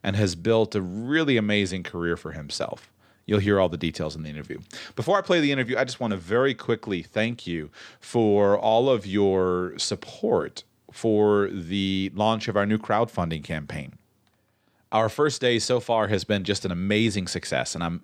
and has built a really amazing career for himself. You'll hear all the details in the interview. Before I play the interview, I just want to very quickly thank you for all of your support for the launch of our new crowdfunding campaign our first day so far has been just an amazing success and I'm,